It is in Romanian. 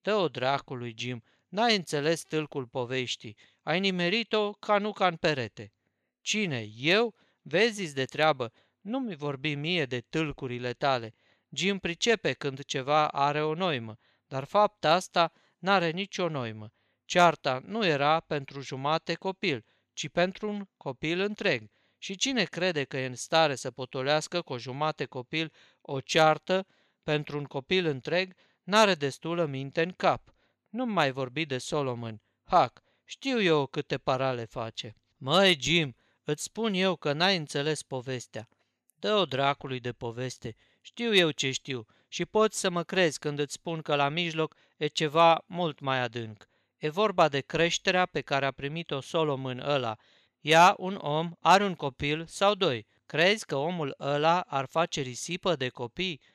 Dă dracului, Jim, n-ai înțeles tâlcul poveștii, ai nimerit-o ca nu ca în perete. Cine, eu? vezi de treabă, nu-mi vorbi mie de tâlcurile tale. Jim pricepe când ceva are o noimă, dar fapta asta n-are nicio noimă. Cearta nu era pentru jumate copil, ci pentru un copil întreg. Și cine crede că e în stare să potolească cu o jumate copil o ceartă pentru un copil întreg, N-are destulă minte în cap. Nu mai vorbi de Solomon. Hac, știu eu câte parale face. Măi, Jim, îți spun eu că n-ai înțeles povestea. Dă-o dracului de poveste. Știu eu ce știu. Și poți să mă crezi când îți spun că la mijloc e ceva mult mai adânc. E vorba de creșterea pe care a primit-o Solomon ăla. Ia un om, are un copil sau doi. Crezi că omul ăla ar face risipă de copii?